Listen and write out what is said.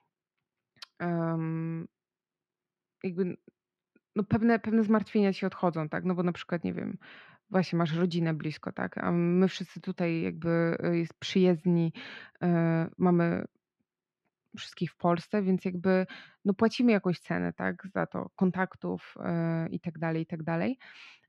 um, jakby no pewne, pewne zmartwienia się odchodzą, tak? No bo na przykład, nie wiem, właśnie masz rodzinę blisko, tak? A my wszyscy tutaj jakby jest przyjezdni, e, mamy wszystkich w Polsce, więc jakby no płacimy jakąś cenę, tak? Za to kontaktów i tak dalej, i tak dalej.